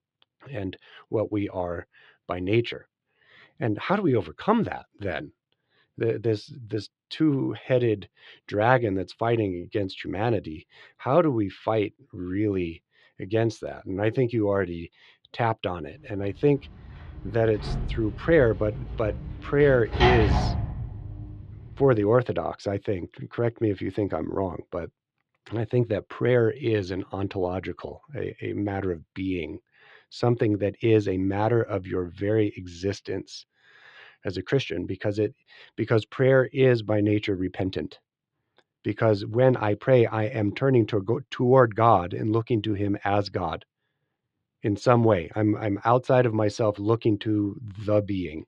and what we are by nature, and how do we overcome that? Then the, this this two headed dragon that's fighting against humanity. How do we fight really against that? And I think you already tapped on it. And I think that it's through prayer. But but prayer is for the orthodox i think correct me if you think i'm wrong but i think that prayer is an ontological a, a matter of being something that is a matter of your very existence as a christian because it because prayer is by nature repentant because when i pray i am turning to toward god and looking to him as god in some way i'm i'm outside of myself looking to the being